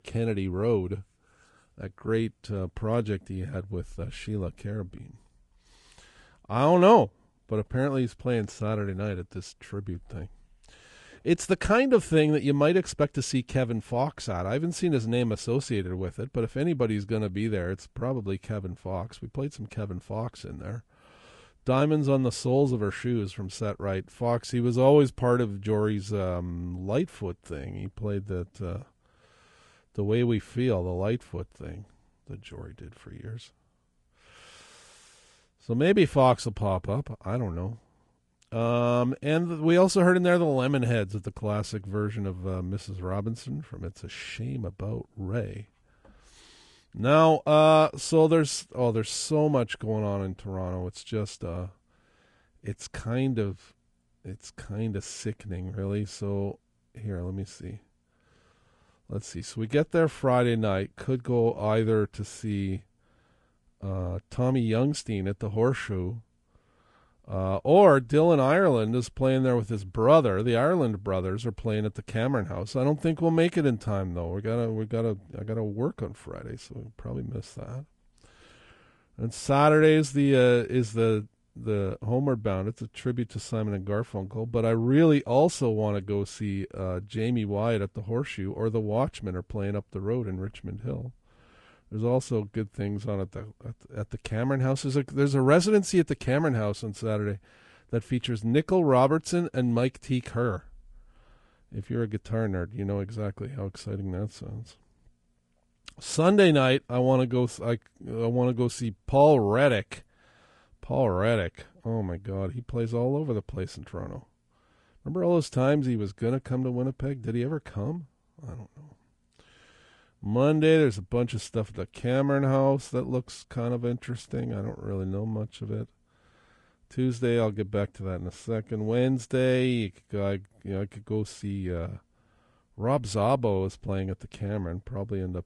Kennedy Road. That great uh, project he had with uh, Sheila Carabine. I don't know, but apparently he's playing Saturday night at this tribute thing. It's the kind of thing that you might expect to see Kevin Fox at. I haven't seen his name associated with it, but if anybody's going to be there, it's probably Kevin Fox. We played some Kevin Fox in there. Diamonds on the soles of her shoes from Set Right Fox. He was always part of Jory's um, Lightfoot thing. He played that. Uh, the way we feel the lightfoot thing that jory did for years so maybe fox will pop up i don't know um, and th- we also heard in there the lemonheads of the classic version of uh, mrs robinson from it's a shame about ray now uh, so there's oh there's so much going on in toronto it's just uh it's kind of it's kind of sickening really so here let me see let's see so we get there friday night could go either to see uh, tommy youngstein at the horseshoe uh, or dylan ireland is playing there with his brother the ireland brothers are playing at the cameron house i don't think we'll make it in time though we gotta we gotta i gotta work on friday so we'll probably miss that and saturday is the uh is the the homeward bound. It's a tribute to Simon and Garfunkel, but I really also want to go see uh, Jamie Wyatt at the Horseshoe or The Watchmen are playing up the road in Richmond Hill. There's also good things on at the at the Cameron House. There's a there's a residency at the Cameron House on Saturday that features Nickel Robertson and Mike T. Kerr. If you're a guitar nerd, you know exactly how exciting that sounds. Sunday night, I wanna go I I I wanna go see Paul Reddick. Paul Reddick, oh my God, he plays all over the place in Toronto. Remember all those times he was gonna come to Winnipeg? Did he ever come? I don't know. Monday, there's a bunch of stuff at the Cameron House that looks kind of interesting. I don't really know much of it. Tuesday, I'll get back to that in a second. Wednesday, you could go, I, you know, I could go see uh, Rob Zabo is playing at the Cameron, probably end